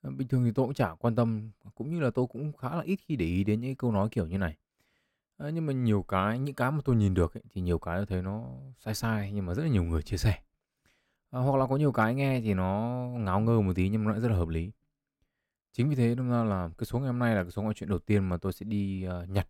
à, Bình thường thì tôi cũng chả quan tâm Cũng như là tôi cũng khá là ít khi để ý đến những câu nói kiểu như này à, Nhưng mà nhiều cái, những cái mà tôi nhìn được ấy, thì nhiều cái tôi thấy nó sai sai Nhưng mà rất là nhiều người chia sẻ à, Hoặc là có nhiều cái nghe thì nó ngáo ngơ một tí nhưng mà nó lại rất là hợp lý Chính vì thế nên là cái số ngày hôm nay là cái số mọi chuyện đầu tiên mà tôi sẽ đi nhặt